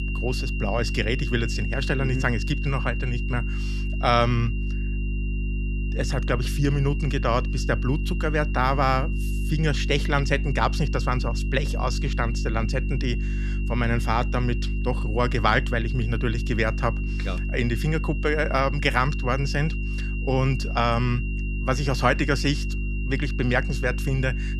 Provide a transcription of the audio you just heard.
großes blaues Gerät. Ich will jetzt den Hersteller mhm. nicht sagen, es gibt ihn noch heute nicht mehr. Ähm, es hat, glaube ich, vier Minuten gedauert, bis der Blutzuckerwert da war. Fingerstechlanzetten gab es nicht. Das waren so aus Blech ausgestanzte Lanzetten, die von meinem Vater mit doch roher Gewalt, weil ich mich natürlich gewehrt habe, in die Fingerkuppe äh, gerammt worden sind. Und ähm, was ich aus heutiger Sicht wirklich bemerkenswert finde: